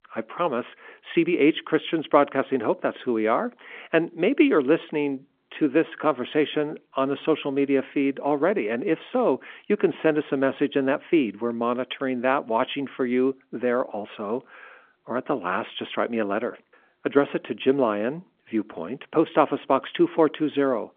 I promise. CBH Christians Broadcasting Hope, that's who we are. And maybe you're listening to this conversation on a social media feed already. And if so, you can send us a message in that feed. We're monitoring that, watching for you there also. Or at the last, just write me a letter. Address it to Jim Lyon. Viewpoint, Post Office Box